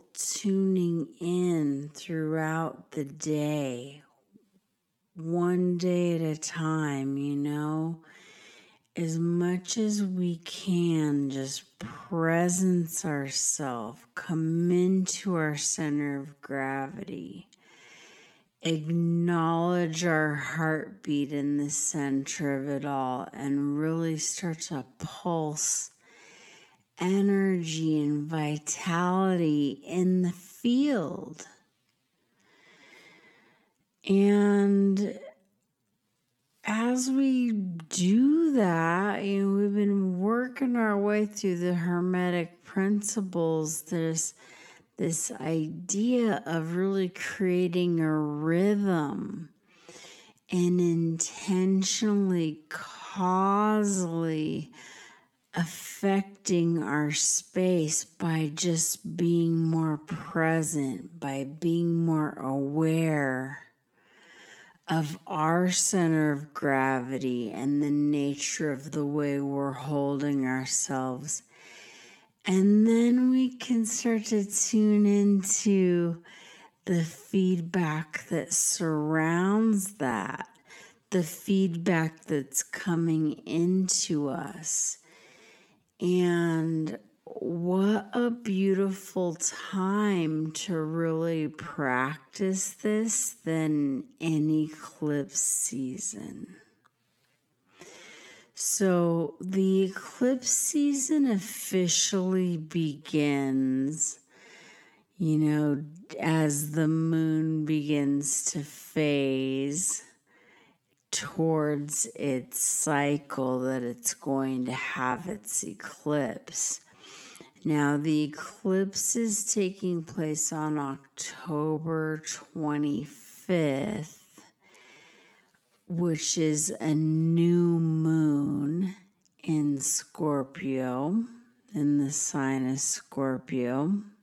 tuning in throughout the day, one day at a time, you know, as much as we can, just presence ourselves, come into our center of gravity. Acknowledge our heartbeat in the center of it all and really start to pulse energy and vitality in the field. And as we do that, you know, we've been working our way through the Hermetic Principles. There's this idea of really creating a rhythm and intentionally causally affecting our space by just being more present, by being more aware of our center of gravity and the nature of the way we're holding ourselves. And then we can start to tune into the feedback that surrounds that, the feedback that's coming into us. And what a beautiful time to really practice this than an eclipse season. So the eclipse season officially begins, you know, as the moon begins to phase towards its cycle that it's going to have its eclipse. Now, the eclipse is taking place on October 25th, which is a new moon. In Scorpio, in the sign of Scorpio.